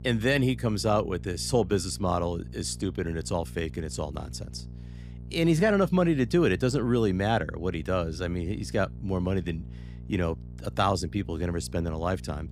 and then he comes out with this whole business model is stupid and it's all fake and it's all nonsense and he's got enough money to do it it doesn't really matter what he does i mean he's got more money than you know, a thousand people are going to spend in a lifetime.